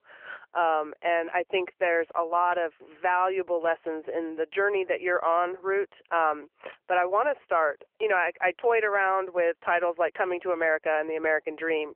um, and I think there's a lot of valuable lessons in the journey that you're on route um, but I want to start you know I, I toyed around with titles like coming to America and the American Dream